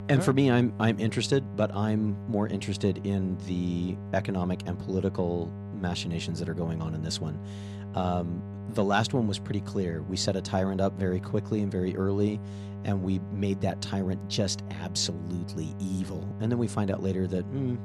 All for right. me, I'm I'm interested, but I'm more interested in the economic and political machinations that are going on in this one. Um, the last one was pretty clear. We set a tyrant up very quickly and very early, and we made that tyrant just absolutely evil. And then we find out later that mm,